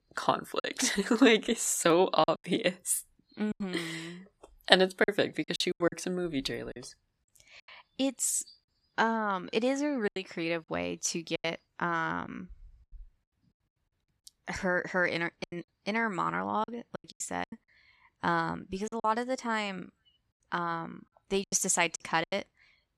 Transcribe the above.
conflict like it's so obvious mm-hmm. and it's perfect because she works in movie trailers it's um it is a really creative way to get um her her inner, in inner monologue like you said um because a lot of the time um they just decide to cut it